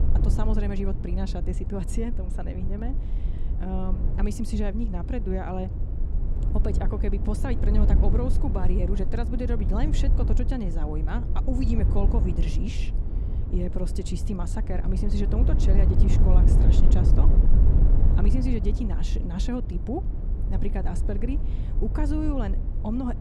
A to samozrejme život prináša tie situácie, tomu sa nevyhneme. Um, a myslím si, že aj v nich napreduje, ale opäť ako keby postaviť pre neho tak obrovskú bariéru, že teraz bude robiť len všetko to, čo ťa nezaujíma a uvidíme, koľko vydržíš, je proste čistý masaker. A myslím si, že tomuto čelia deti v školách strašne často. A myslím si, že deti naš, našeho typu, napríklad Aspergery, ukazujú len o mnoho